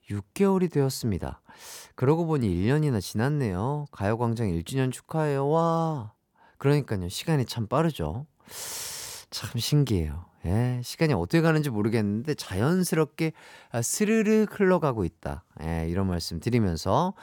6개월이 되었습니다. 그러고 보니 1년이나 지났네요. 가요 광장 1주년 축하해요. 와! 그러니까요. 시간이 참 빠르죠. 참 신기해요. 예. 시간이 어떻게 가는지 모르겠는데 자연스럽게 스르르 흘러가고 있다. 예. 이런 말씀 드리면서